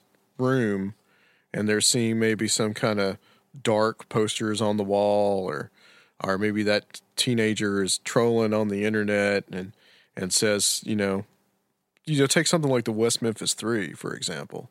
room and they're seeing maybe some kind of dark posters on the wall or or maybe that teenager is trolling on the internet and and says, you know, you know take something like the West Memphis 3 for example.